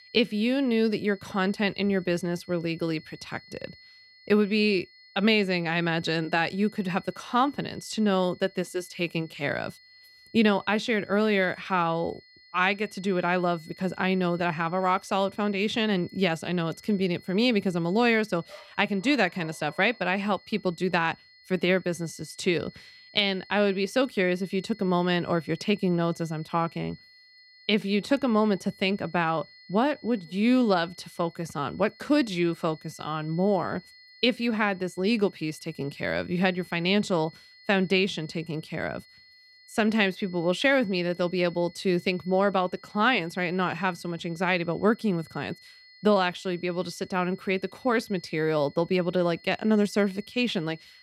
if you knew that your content and your business were legally protected. It would be amazing, I imagine, that you could have the confidence to know that this is taken care of. You know, I shared earlier how I get to do what I love because I know that I have a rock solid foundation. And yes, I know it's convenient for me because I'm a lawyer, so I can do that kind of stuff, right? But I help people do that for their businesses too and i would be so curious if you took a moment or if you're taking notes as i'm talking if you took a moment to think about what would you love to focus on what could you focus on more if you had this legal piece taken care of you had your financial foundation taken care of sometimes people will share with me that they'll be able to think more about the clients right and not have so much anxiety about working with clients they'll actually be able to sit down and create the course material they'll be able to like get another certification like